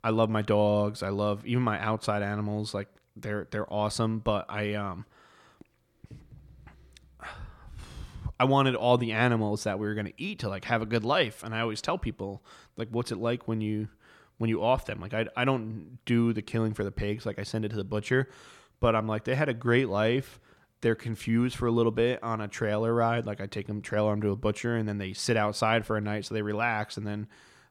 I love my dogs. I love even my outside animals, like they're they're awesome. But I um I wanted all the animals that we were going to eat to like have a good life and I always tell people like what's it like when you when you off them like I, I don't do the killing for the pigs like I send it to the butcher but I'm like they had a great life they're confused for a little bit on a trailer ride like I take them trailer them to a butcher and then they sit outside for a night so they relax and then